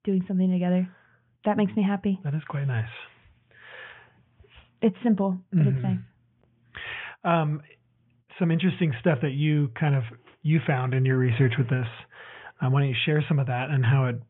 doing something together. That makes me happy. That is quite nice. It's simple, but mm-hmm. it's nice. Um, some interesting stuff that you kind of you found in your research with this. Uh, why don't you share some of that and how it